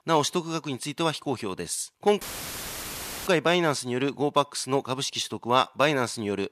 なお取得額については非公表です。今回バイナンスによるゴーパックスの株式取得はバイナンスによる